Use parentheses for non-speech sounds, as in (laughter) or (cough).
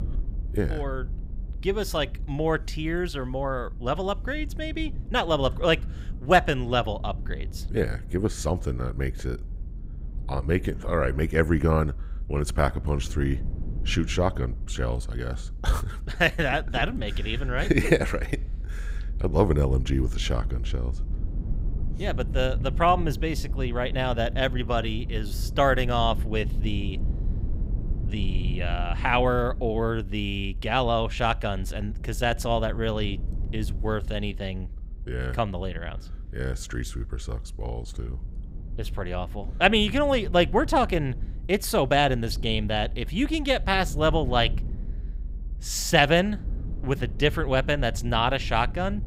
yeah. or give us like more tiers or more level upgrades, maybe not level up, like weapon level upgrades. Yeah, give us something that makes it, uh, make it all right. Make every gun when it's pack a punch three shoot shotgun shells. I guess (laughs) (laughs) that that'd make it even, right? (laughs) yeah, right. I'd love an LMG with the shotgun shells. Yeah, but the, the problem is basically right now that everybody is starting off with the the uh, Hauer or the Gallo shotguns, because that's all that really is worth anything yeah. come the later rounds. Yeah, Street Sweeper sucks balls, too. It's pretty awful. I mean, you can only, like, we're talking, it's so bad in this game that if you can get past level, like, seven with a different weapon that's not a shotgun.